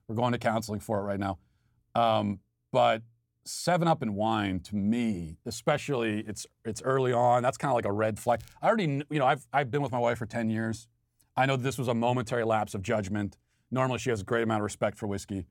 We're going to counseling for it right now. Um, but seven up and wine to me, especially—it's—it's it's early on. That's kind of like a red flag. I already—you know—I've—I've I've been with my wife for ten years. I know this was a momentary lapse of judgment. Normally, she has a great amount of respect for whiskey.